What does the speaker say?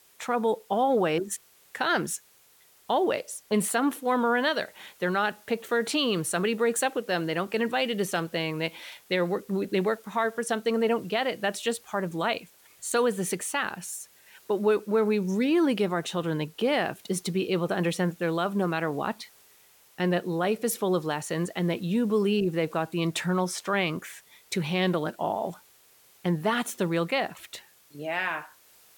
trouble always comes always in some form or another they're not picked for a team somebody breaks up with them they don't get invited to something they they work they work hard for something and they don't get it that's just part of life so is the success but wh- where we really give our children the gift is to be able to understand that they're loved no matter what and that life is full of lessons and that you believe they've got the internal strength to handle it all and that's the real gift yeah